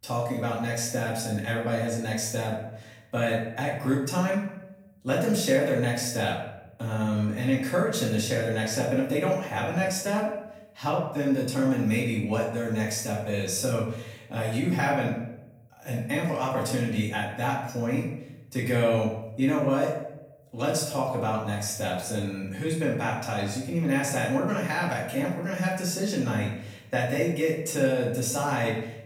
talking about next steps and everybody has a next step. But at group time, let them share their next step um, and encourage them to share their next step. And if they don't have a next step, help them determine maybe what their next step is. So uh, you have an, an ample opportunity at that point to go, you know what? Let's talk about next steps and who's been baptized. You can even ask that. And we're going to have at camp, we're going to have decision night that they get to decide